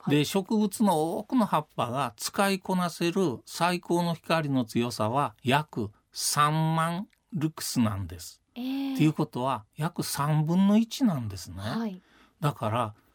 い、で植物の多くの葉っぱが使いこなせる最高の光の強さは約。三万ルクスなんです、えー。っていうことは約三分の一なんですね、はい。だから